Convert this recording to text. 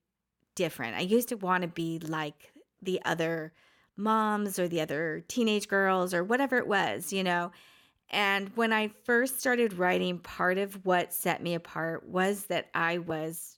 different. I used to want to be like the other moms or the other teenage girls or whatever it was, you know. And when I first started writing, part of what set me apart was that I was